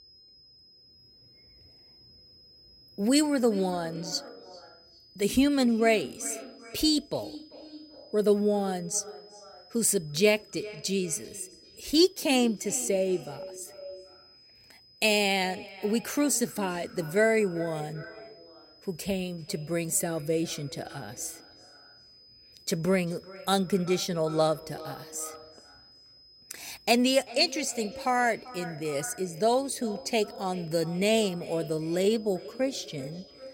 We were the ones, the human race, people. Were the ones who subjected Jesus. He came to save us. And we crucified the very one who came to bring salvation to us, to bring unconditional love to us. And the interesting part in this is those who take on the name or the label Christian,